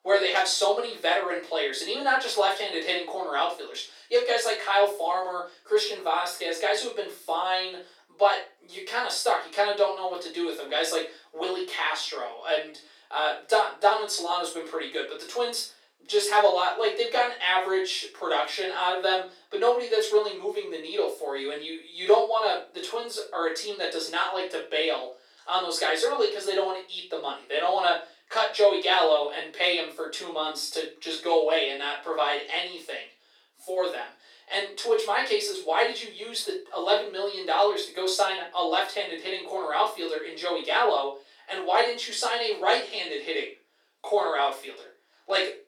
where they have so many veteran players and even not just left-handed hitting corner outfielders you have guys like kyle farmer christian vasquez guys who have been fine but you're kind of stuck you kind of don't know what to do with them guys like Willie castro and uh, donovan solano has been pretty good but the twins just have a lot like they've gotten average production out of them but nobody that's really moving the needle for you and you you don't want to the twins are a team that does not like to bail on those guys early because they don't want to eat the money they don't want to cut joey gallo and pay him for two months to just go away and not provide anything for them and to which my case is why did you use the $11 million to go sign a left-handed hitting corner outfielder in joey gallo and why didn't you sign a right-handed hitting corner outfielder like